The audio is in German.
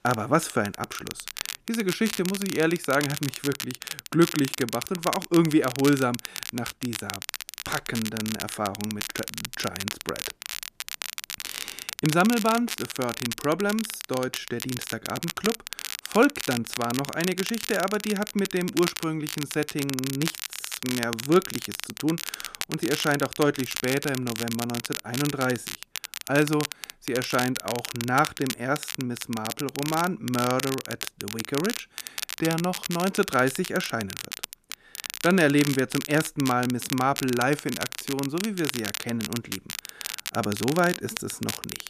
Aber was für ein Abschluss. Diese Geschichte, muss ich ehrlich sagen, hat mich wirklich glücklich gemacht und war auch irgendwie erholsam nach dieser packenden Erfahrung mit Ch- Giant Spread. Im Sammelband The Thirteen Problems, Deutsch der Dienstagabendclub, folgt dann zwar noch eine Geschichte, aber die hat mit dem ursprünglichen Setting nichts mehr Wirkliches zu tun, und sie erscheint auch deutlich später im November 1931. Also, sie erscheint auch nach dem ersten Miss Marple Roman Murder at the Wickeridge, der noch 1930 erscheinen wird. Dann erleben wir zum ersten Mal Miss Marple live in Aktion, so wie wir sie erkennen ja und lieben. Aber so weit ist es noch